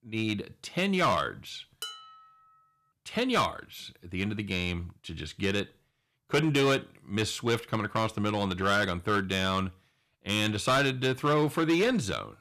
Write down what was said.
need 10 yards. 10 yards at the end of the game to just get it. Couldn't do it. Missed Swift coming across the middle on the drag on third down and decided to throw for the end zone